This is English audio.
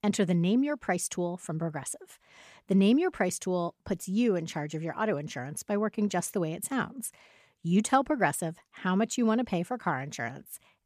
Enter the Name Your Price tool from Progressive. The Name Your Price tool puts you in charge of your auto insurance by working just the way it sounds. You tell Progressive how much you want to pay for car insurance.